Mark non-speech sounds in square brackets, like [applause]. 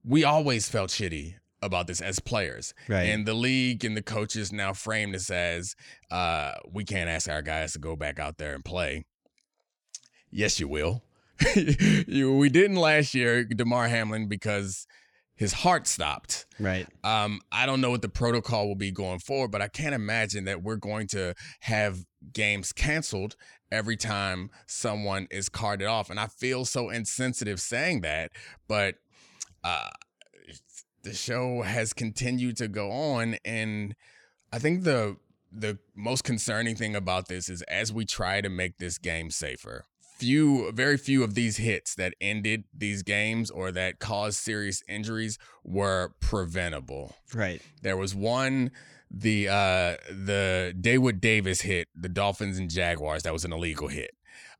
We always felt shitty about this as players. Right. And the league and the coaches now frame this as uh, we can't ask our guys to go back out there and play. Yes, you will. [laughs] we didn't last year, DeMar Hamlin, because. His heart stopped. Right. Um, I don't know what the protocol will be going forward, but I can't imagine that we're going to have games canceled every time someone is carded off. And I feel so insensitive saying that. But uh, the show has continued to go on. And I think the the most concerning thing about this is as we try to make this game safer. Few, very few of these hits that ended these games or that caused serious injuries were preventable. Right, there was one the uh, the Daywood Davis hit the Dolphins and Jaguars that was an illegal hit.